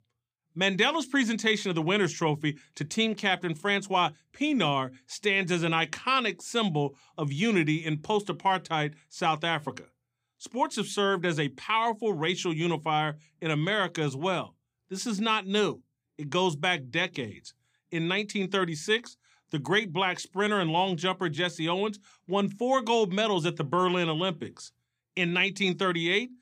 mandela's presentation of the winners' trophy to team captain françois pinard stands as an iconic symbol of unity in post-apartheid south africa sports have served as a powerful racial unifier in america as well this is not new it goes back decades in 1936 the great black sprinter and long jumper jesse owens won four gold medals at the berlin olympics in 1938